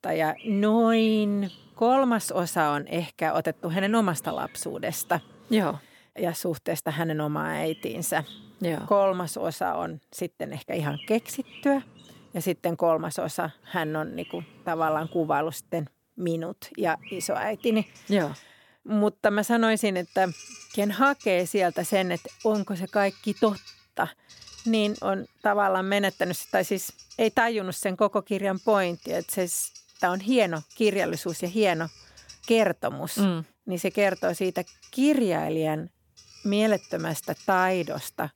ja noin kolmas osa on ehkä otettu hänen omasta lapsuudesta Joo. ja suhteesta hänen omaa äitiinsä. Joo. Kolmas osa on sitten ehkä ihan keksittyä ja sitten kolmas osa hän on niinku tavallaan kuvaillut sitten minut ja isoäitini. Joo. Mutta mä sanoisin, että ken hakee sieltä sen, että onko se kaikki totta, niin on tavallaan menettänyt sitä. Tai siis, ei tajunnut sen koko kirjan pointti, että tämä on hieno kirjallisuus ja hieno kertomus, mm. niin se kertoo siitä kirjailijan mielettömästä taidosta